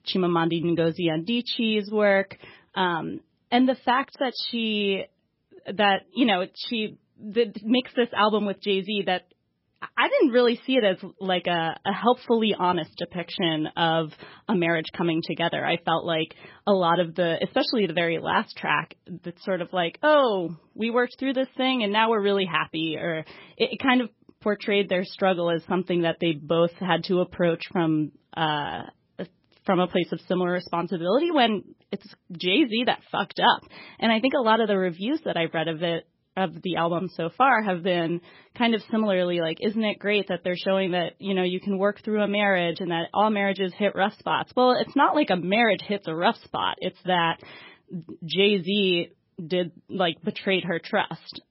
Chimamandi Ngozi Adichie's work. Um, and the fact that she, that you know, she that makes this album with Jay Z that I didn't really see it as like a, a helpfully honest depiction of a marriage coming together. I felt like a lot of the, especially the very last track, that's sort of like, oh, we worked through this thing and now we're really happy, or it, it kind of portrayed their struggle as something that they both had to approach from uh. From a place of similar responsibility, when it's Jay Z that fucked up, and I think a lot of the reviews that I've read of it of the album so far have been kind of similarly like, isn't it great that they're showing that you know you can work through a marriage and that all marriages hit rough spots? Well, it's not like a marriage hits a rough spot; it's that Jay Z did like betrayed her trust.